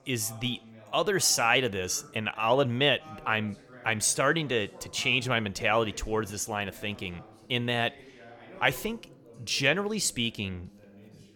is the other side of this and i'll admit i'm i'm starting to to change my mentality towards this line of thinking in that i think generally speaking